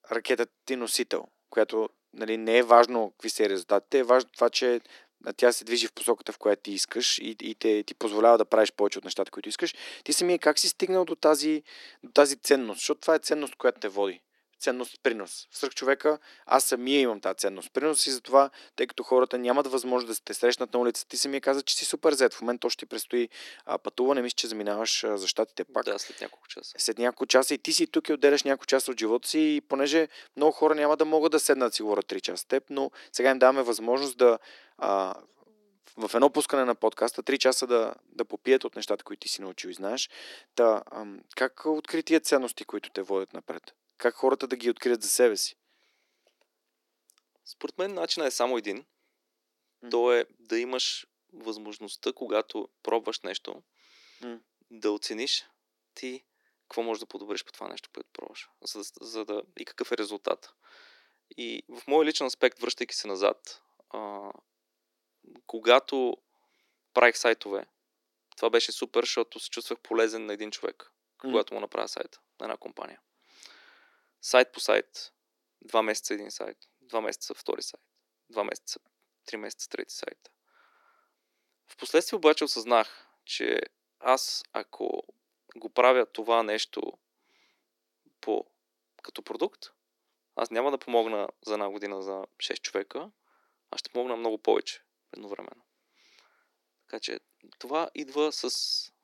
ракетът ти носител, която нали, не е важно какви са резултатите, е важно това, че тя се движи в посоката, в която ти искаш и, те, ти позволява да правиш повече от нещата, които искаш. Ти самия как си стигнал до тази, до тази ценност? Защото това е ценност, която те води ценност принос. Всъщност човека аз самия имам тази ценност принос и затова, тъй като хората нямат възможност да се те срещнат на улицата, ти самия е каза, че си супер зет. В момента още ти престои а, пътуване, мисля, че заминаваш за щатите пак. Да, след няколко часа. След няколко часа и ти си тук и отделяш няколко часа от живота си и понеже много хора няма да могат да седнат си говорят 3 часа теб, но сега им даваме възможност да а, в едно пускане на подкаста, три часа да, да, попият от нещата, които ти си научил и знаеш. Та, а, как открития ценности, които те водят напред? Как хората да ги открият за себе си? Според мен, начина е само един. Mm. То е да имаш възможността, когато пробваш нещо, mm. да оцениш ти какво можеш да подобриш по това нещо, което пробваш. За, за да, и какъв е резултат. И в мой личен аспект, връщайки се назад, а, когато правих сайтове, това беше супер, защото се чувствах полезен на един човек, когато mm. му направя сайта на една компания сайт по сайт, два месеца един сайт, два месеца втори сайт, два месеца, три месеца трети сайт. Впоследствие обаче осъзнах, че аз ако го правя това нещо по, като продукт, аз няма да помогна за една година за 6 човека, аз ще помогна много повече едновременно. Така че това идва с,